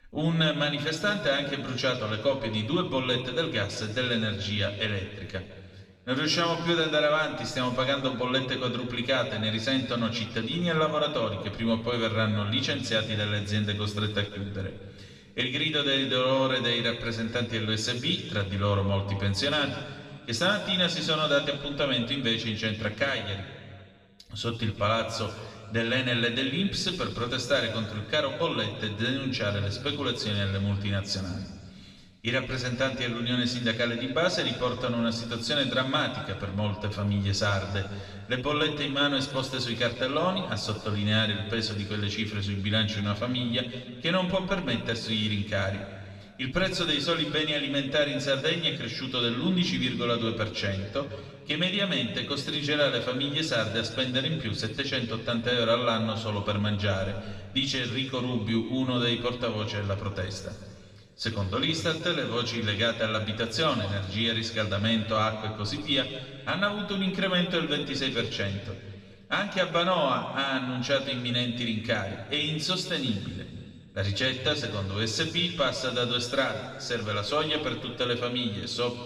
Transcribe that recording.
Un manifestante ha anche bruciato le copie di due bollette del gas e dell'energia elettrica. Non riusciamo più ad andare avanti, stiamo pagando bollette quadruplicate, ne risentono cittadini e lavoratori che prima o poi verranno licenziati dalle aziende costrette a chiudere. E il grido del dolore dei rappresentanti dell'USB, tra di loro molti pensionati, che stamattina si sono dati appuntamento invece in centro a Cagliari, sotto il palazzo dell'Enel e dell'Inps, per protestare contro il caro bollette e denunciare le speculazioni alle multinazionali. I rappresentanti all'Unione Sindacale di Base riportano una situazione drammatica per molte famiglie sarde. Le bollette in mano esposte sui cartelloni a sottolineare il peso di quelle cifre sui bilanci di una famiglia che non può permettersi i rincari. Il prezzo dei soli beni alimentari in Sardegna è cresciuto dell'11,2%, che mediamente costringerà le famiglie sarde a spendere in più 780 euro all'anno solo per mangiare, dice Enrico Rubiu, uno dei portavoce della protesta. Secondo l'Istat, le voci legate all'abitazione, energia, riscaldamento, acqua e così via hanno avuto un incremento del 26%. Anche a Banoa ha annunciato imminenti rincari: è insostenibile. La ricetta, secondo USB, passa da due strade: serve la soglia per tutte le famiglie,